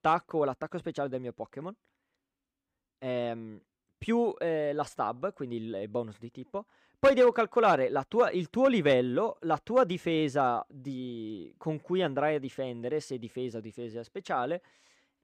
l'attacco speciale del mio Pokémon. Ehm, più eh, la stab. Quindi il, il bonus di tipo. Poi devo calcolare la tua, il tuo livello, la tua difesa di... con cui andrai a difendere, se difesa o difesa speciale,